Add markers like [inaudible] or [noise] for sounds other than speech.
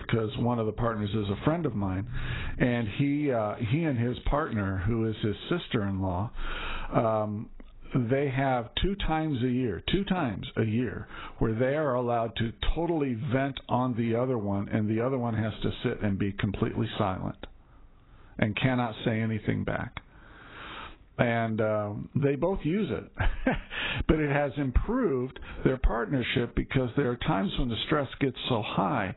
because one of the partners is a friend of mine. And he, uh, he and his partner, who is his sister in law, um, they have two times a year, two times a year, where they are allowed to totally vent on the other one. And the other one has to sit and be completely silent and cannot say anything back and uh, they both use it [laughs] but it has improved their partnership because there are times when the stress gets so high